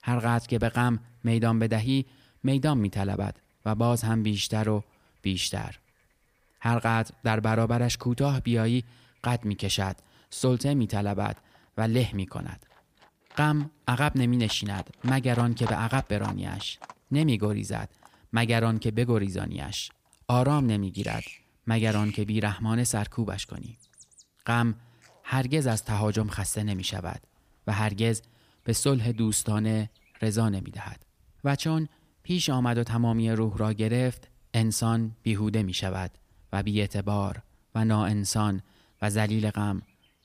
هر قطع که به غم میدان بدهی میدان می تلبد و باز هم بیشتر و بیشتر هرقدر در برابرش کوتاه بیایی قد میکشد، سلطه می طلبد و له می کند. غم عقب نمی مگر آن که به عقب برانیش، نمی گریزد مگر آن که بگریزانیش، آرام نمیگیرد، مگر آن که بیرحمان سرکوبش کنی. غم هرگز از تهاجم خسته نمی شود و هرگز به صلح دوستانه رضا نمی دهد. و چون پیش آمد و تمامی روح را گرفت، انسان بیهوده می شود، و بیعتبار و ناانسان و ذلیل غم